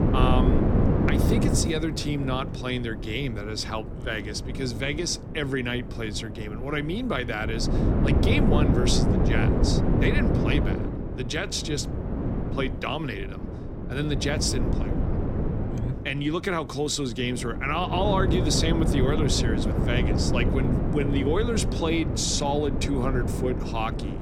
I think it's the other team not playing their game that has helped Vegas. Because Vegas every night plays their game, and what I mean by that is, like game one versus the Jets, they didn't play bad. The Jets just played, dominated them, and then the Jets didn't play well. Mm-hmm. And you look at how close those games were. And I'll, I'll argue the same with the Oilers series with Vegas. Like when, when the Oilers played solid 200 foot hockey